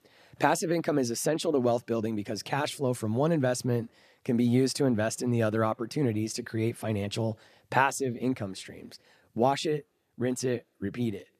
Passive income is essential to wealth building because cash flow from one investment can be used to invest in the other opportunities to create financial passive income streams. Wash it, rinse it, repeat it.